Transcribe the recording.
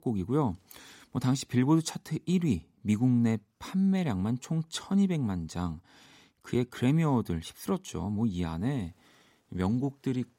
뭐 당시 빌보드 차트 1위 미국 내 판매량만 총 1200만 장 그의 그래미어들 휩쓸었죠 뭐이 안에 명곡들이